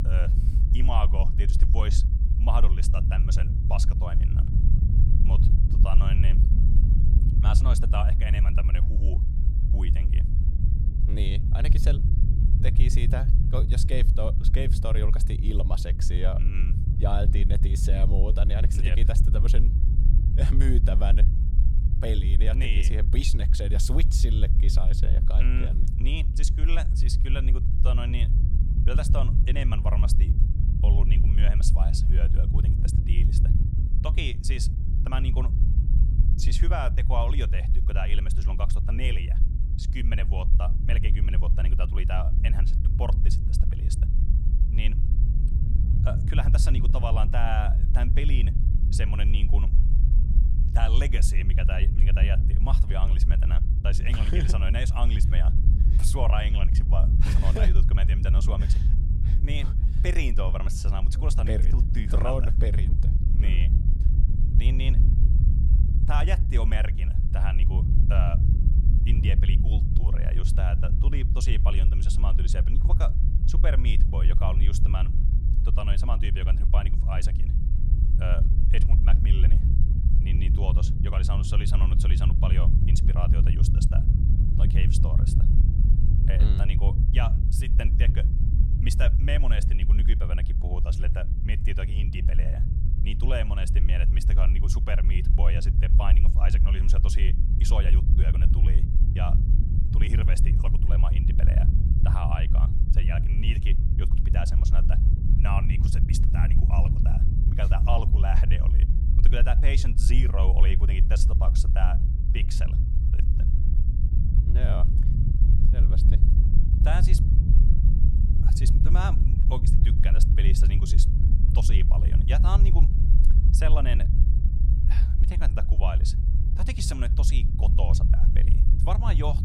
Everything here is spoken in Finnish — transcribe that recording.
imago tietysti voisi mahdollistaa tämmöisen paskatoiminnan. Mutta tota, niin, mä sanoisin, että tämä on ehkä enemmän tämmöinen huhu kuitenkin. Niin, ainakin se teki siitä, ja Scave Story julkaistiin ilmaiseksi ja mm. jaeltiin netissä ja muuta, niin ainakin se teki tästä tämmöisen myytävän, peliin ja, ja teki niin. siihen bisnekseen ja Switchille kisaiseen ja kaikkeen. Mm, niin. Niin. niin, siis kyllä, siis kyllä, niin on niin, kyllä, tästä on enemmän varmasti ollut niin kuin myöhemmässä vaiheessa hyötyä kuitenkin tästä diilistä. Toki siis tämä niin kuin, siis hyvää tekoa oli jo tehty, kun tämä ilmestyi silloin 2004, siis 10 vuotta, melkein 10 vuotta niin tämä tuli enhänsetty portti sitten tästä pelistä. Niin, äh, kyllähän tässä niin kuin, tavallaan tämä, tämän pelin semmoinen niin kuin, tämä legacy, mikä tää, mikä tämä jätti, mahtavia anglismeja tai siis englanniksi sanoin, sanoi, ne ei anglismeja, suoraan englanniksi vaan sanoo nää jutut, kun mä en tiedä, mitä ne on suomeksi. Niin, perintö on varmasti se sana, mutta se kuulostaa niin tyhjältä. perintö. Niin. Perintö. Niin, niin. Tämä jätti jo merkin tähän niinku, uh, indie-pelikulttuuriin ja just tähän, että tuli tosi paljon tämmöisiä samantyylisiä peliä. Niin kuin vaikka Super Meat Boy, joka on just tämän tota, noin, saman tyyppi, joka on tehnyt Pining of Isaacin, uh, Edmund McMillen niin, niin, tuotos, joka oli saanut, se oli sanonut, se oli saanut paljon inspiraatiota just tästä Cave Storesta. Että mm. niin kuin, ja sitten, tiedätkö, mistä me monesti niin kuin nykypäivänäkin puhutaan, sille, että miettii jotakin indie-pelejä, niin tulee monesti mieleen, että mistä niin kuin Super Meat Boy ja sitten Binding of Isaac, ne oli semmoisia tosi isoja juttuja, kun ne tuli. Ja tuli hirveästi, alkoi tulemaan indie-pelejä tähän aikaan. Sen jälkeen niitäkin jotkut pitää semmoisena, että nämä on niin kuin se, mistä tämä alku niin alkoi, tää, mikä tämä alkulähde oli. Mutta kyllä tämä Patient Zero oli kuitenkin tässä tapauksessa tämä Pixel sitten. joo, selvästi. Tämä siis, siis mä oikeasti tykkään tästä pelistä niin kuin siis tosi paljon. Ja tämä on niin kuin sellainen, miten tätä kuvailisi? Tämä teki semmoinen tosi kotoosa tämä peli. Se varmaan